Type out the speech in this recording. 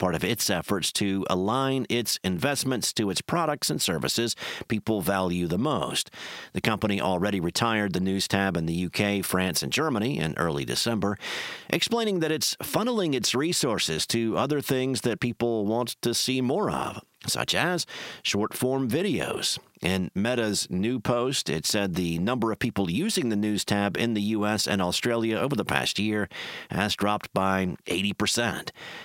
of its efforts to align its investments to its products and services people value the most. The company already retired the news tab in the UK, France, and Germany in early December. Explaining that it's funneling its resources to other things that people want to see more of, such as short form videos. In Meta's new post, it said the number of people using the news tab in the US and Australia over the past year has dropped by